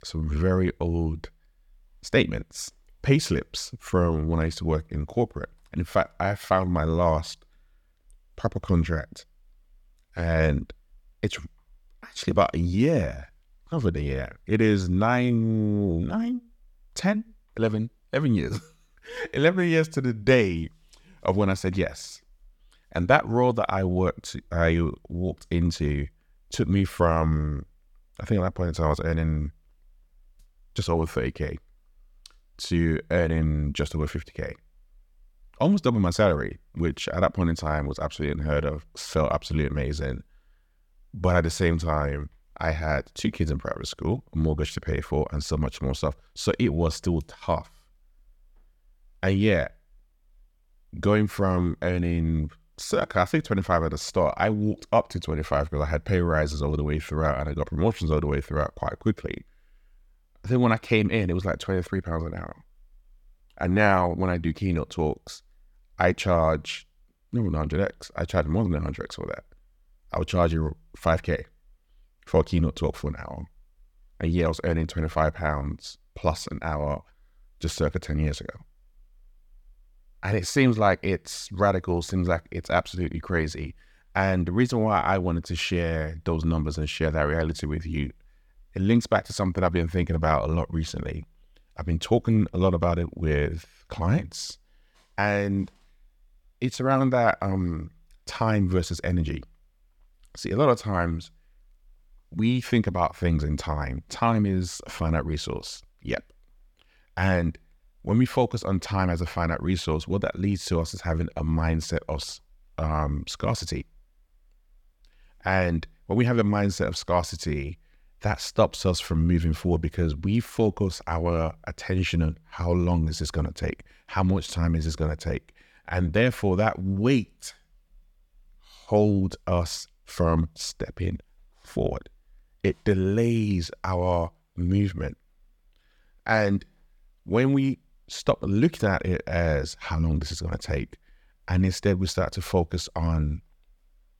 some very old statements, pay slips from when I used to work in corporate. And in fact, I found my last proper contract and it's actually about a year over the year it is nine nine ten eleven eleven years eleven years to the day of when i said yes and that role that i worked i walked into took me from i think at that point i was earning just over 30k to earning just over 50k Almost doubled my salary, which at that point in time was absolutely unheard of, felt absolutely amazing. But at the same time, I had two kids in private school, a mortgage to pay for, and so much more stuff. So it was still tough. And yet, going from earning circa, I think, 25 at the start, I walked up to 25 because I had pay rises all the way throughout and I got promotions all the way throughout quite quickly. Then when I came in, it was like 23 pounds an hour. And now, when I do keynote talks, I charge no 100x. I charge more than 100x for that. I would charge you 5k for a keynote talk for an hour. A year, I was earning 25 pounds plus an hour, just circa 10 years ago. And it seems like it's radical. Seems like it's absolutely crazy. And the reason why I wanted to share those numbers and share that reality with you, it links back to something I've been thinking about a lot recently. I've been talking a lot about it with clients, and it's around that um, time versus energy. See, a lot of times we think about things in time. Time is a finite resource. Yep. And when we focus on time as a finite resource, what that leads to us is having a mindset of um, scarcity. And when we have a mindset of scarcity, that stops us from moving forward because we focus our attention on how long is this going to take, how much time is this going to take, and therefore that weight holds us from stepping forward. it delays our movement. and when we stop looking at it as how long this is going to take, and instead we start to focus on